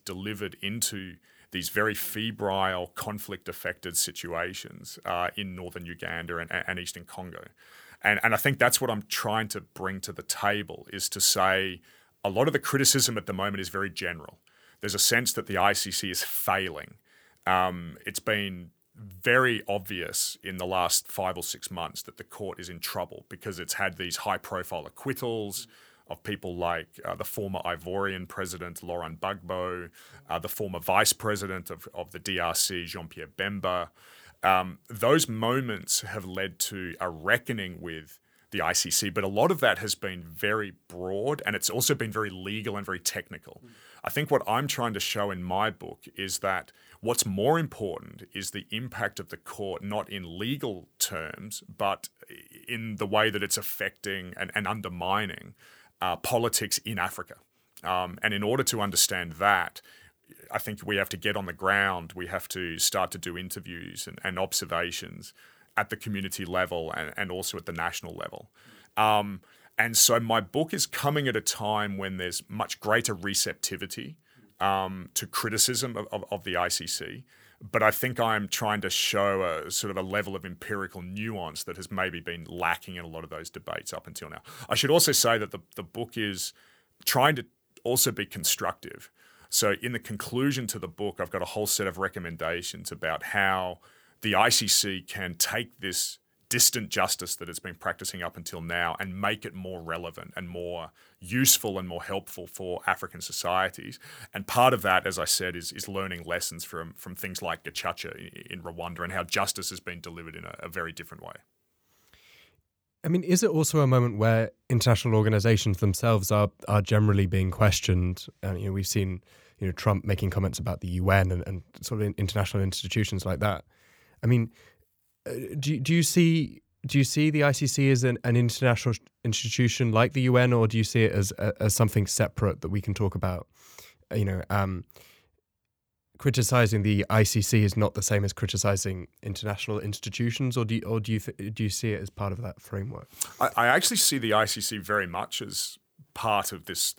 delivered into these very febrile, conflict affected situations uh, in northern Uganda and, and eastern Congo. And, and I think that's what I'm trying to bring to the table is to say a lot of the criticism at the moment is very general. There's a sense that the ICC is failing. Um, it's been very obvious in the last five or six months that the court is in trouble because it's had these high profile acquittals mm-hmm. of people like uh, the former Ivorian president, Lauren Bugbo, mm-hmm. uh, the former vice president of, of the DRC, Jean Pierre Bemba. Um, those moments have led to a reckoning with the ICC, but a lot of that has been very broad and it's also been very legal and very technical. Mm. I think what I'm trying to show in my book is that what's more important is the impact of the court, not in legal terms, but in the way that it's affecting and, and undermining uh, politics in Africa. Um, and in order to understand that, I think we have to get on the ground. We have to start to do interviews and, and observations at the community level and, and also at the national level. Um, and so, my book is coming at a time when there's much greater receptivity um, to criticism of, of, of the ICC. But I think I'm trying to show a sort of a level of empirical nuance that has maybe been lacking in a lot of those debates up until now. I should also say that the, the book is trying to also be constructive. So, in the conclusion to the book, I've got a whole set of recommendations about how the ICC can take this distant justice that it's been practicing up until now and make it more relevant and more useful and more helpful for African societies. And part of that, as I said, is, is learning lessons from, from things like Gachacha in Rwanda and how justice has been delivered in a, a very different way. I mean, is it also a moment where international organisations themselves are are generally being questioned? And, you know, we've seen, you know, Trump making comments about the UN and, and sort of international institutions like that. I mean, do, do you see do you see the ICC as an, an international institution like the UN, or do you see it as, as something separate that we can talk about? You know. Um, Criticizing the ICC is not the same as criticizing international institutions, or do you, or do you, do you see it as part of that framework? I, I actually see the ICC very much as part of this